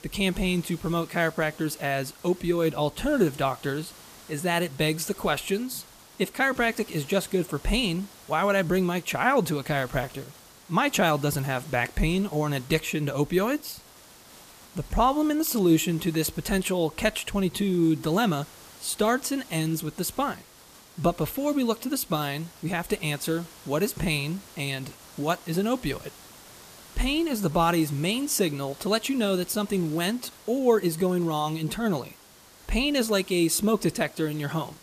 the campaign to promote chiropractors as opioid alternative doctors is that it begs the questions, if chiropractic is just good for pain, why would I bring my child to a chiropractor? My child doesn't have back pain or an addiction to opioids. The problem and the solution to this potential catch 22 dilemma starts and ends with the spine. But before we look to the spine, we have to answer what is pain and what is an opioid? Pain is the body's main signal to let you know that something went or is going wrong internally. Pain is like a smoke detector in your home.